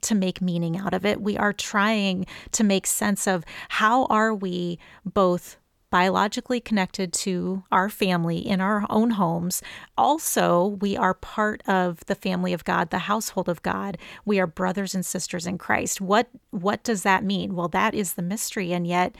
to make meaning out of it we are trying to make sense of how are we both Biologically connected to our family in our own homes. Also, we are part of the family of God, the household of God. We are brothers and sisters in Christ. What, what does that mean? Well, that is the mystery, and yet